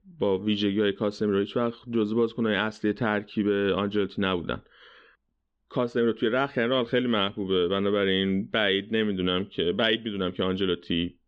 با ویژگی های رو هیچ وقت جز باز اصلی ترکیب آنجلوتی نبودن کاسمیرو رو توی رخ خیلی محبوبه بنابراین بعید نمیدونم که بعید میدونم که آنجلتی